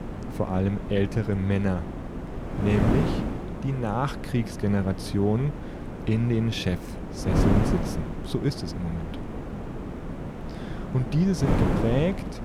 vor allem ältere Männer, nämlich die Nachkriegsgeneration in den Chefsesseln sitzen. So ist es im Moment. Und diese sind geprägt